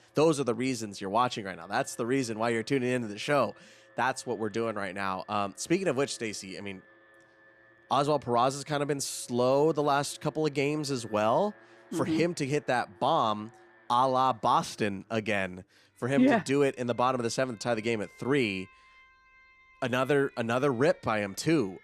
those are the reasons you're watching right now. That's the reason why you're tuning into the show. That's what we're doing right now. Um, speaking of which, stacy I mean, Oswald Peraz has kind of been slow the last couple of games as well. For mm-hmm. him to hit that bomb, a la Boston again, for him yeah. to do it in the bottom of the seventh tie the game at three, another another rip by him too.